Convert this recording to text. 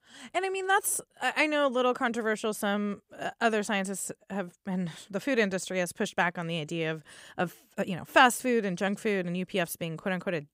And I mean that's I know a little controversial. Some other scientists have and the food industry has pushed back on the idea of, of you know fast food and junk food and UPFs being quote unquote